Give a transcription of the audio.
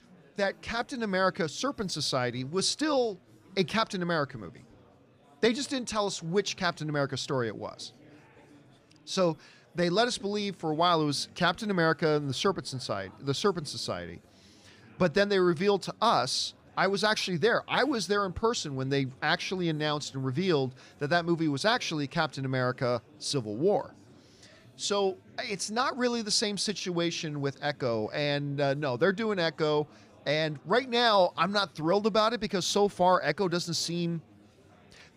that Captain America Serpent Society was still a Captain America movie. They just didn't tell us which Captain America story it was. So they let us believe for a while it was Captain America and the Serpent Society. The Serpent Society. But then they revealed to us. I was actually there. I was there in person when they actually announced and revealed that that movie was actually Captain America Civil War. So it's not really the same situation with Echo. And uh, no, they're doing Echo. And right now, I'm not thrilled about it because so far, Echo doesn't seem.